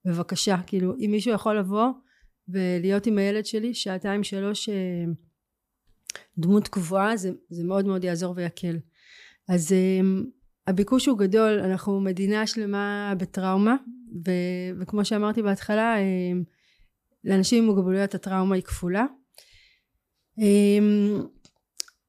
בבקשה כאילו אם מישהו יכול לבוא ולהיות עם הילד שלי שעתיים שלוש דמות קבועה זה, זה מאוד מאוד יעזור ויקל אז הביקוש הוא גדול אנחנו מדינה שלמה בטראומה ו, וכמו שאמרתי בהתחלה הם, לאנשים עם מוגבלויות הטראומה היא כפולה